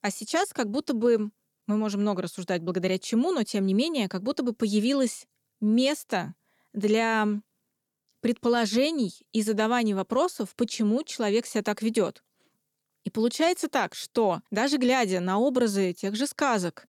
А сейчас как будто бы, мы можем много рассуждать, благодаря чему, но тем не менее, как будто бы появилось место для предположений и задаваний вопросов, почему человек себя так ведет. И получается так, что даже глядя на образы тех же сказок,